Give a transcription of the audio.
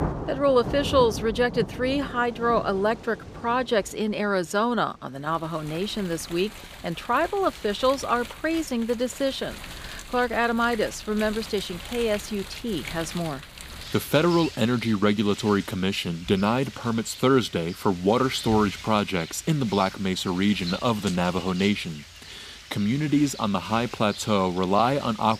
Federal officials rejected three hydroelectric projects in Arizona on the Navajo Nation this week, and tribal officials are praising the decision. Clark Adamitis from member station KSUT has more. The Federal Energy Regulatory Commission denied permits Thursday for water storage projects in the Black Mesa region of the Navajo Nation. Communities on the high plateau rely on